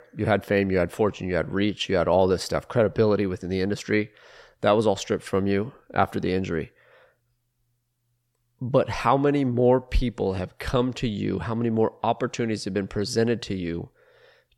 You had fame, you had fortune, you had reach, you had all this stuff, credibility within the industry. That was all stripped from you after the injury. But how many more people have come to you? How many more opportunities have been presented to you